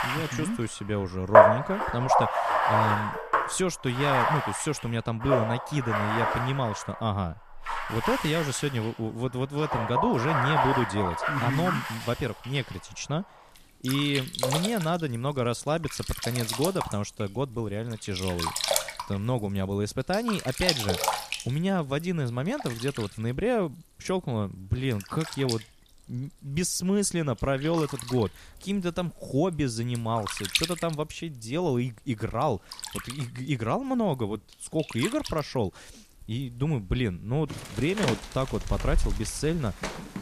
я uh-huh. чувствую себя уже ровненько, потому что uh, все, что я, ну то есть все, что у меня там было накидано, и я понимал, что ага, вот это я уже сегодня, вот, вот в этом году уже не буду делать. Uh-huh. Оно, во-первых, не критично. И мне надо немного расслабиться под конец года, потому что год был реально тяжелый. Это Много у меня было испытаний. Опять же, у меня в один из моментов где-то вот в ноябре щелкнуло, блин, как я вот бессмысленно провел этот год. Каким-то там хобби занимался, что-то там вообще делал и играл. Вот играл много, вот сколько игр прошел. И думаю, блин, ну вот время вот так вот потратил бесцельно.